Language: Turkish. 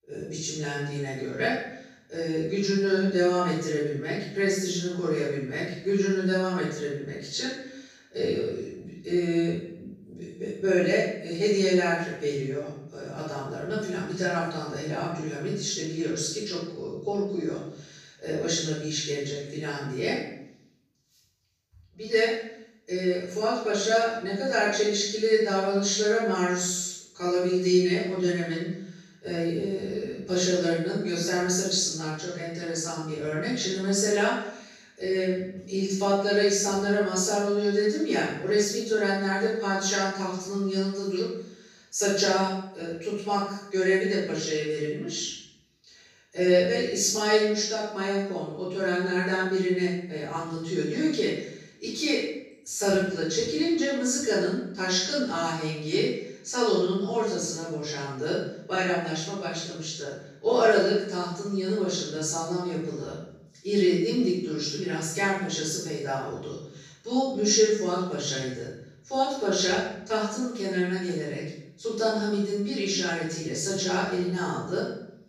biçimlendiğine göre gücünü devam ettirebilmek, prestijini koruyabilmek, gücünü devam ettirebilmek için böyle hediyeler veriyor adamlarına filan. Bir taraftan da hele Abdülhamit işte biliyoruz ki çok korkuyor başına bir iş gelecek filan diye. Bir de e, Fuat Paşa ne kadar çelişkili davranışlara maruz kalabildiğini o dönemin e, e, paşalarının göstermesi açısından çok enteresan bir örnek. Şimdi mesela e, iltifatlara, ihsanlara masar oluyor dedim ya o resmi törenlerde padişahın tahtının yanında durup saçağı e, tutmak görevi de paşaya verilmiş. E, ve İsmail Müştak Mayakon o törenlerden birini e, anlatıyor diyor ki İki sarıklı çekilince mızıkanın taşkın ahengi salonun ortasına boşandı. Bayramlaşma başlamıştı. O aralık tahtın yanı başında sağlam yapılı, iri, dimdik duruşlu bir asker paşası peydah oldu. Bu Müşir Fuat Paşa'ydı. Fuat Paşa tahtın kenarına gelerek Sultan Hamid'in bir işaretiyle saçağı eline aldı.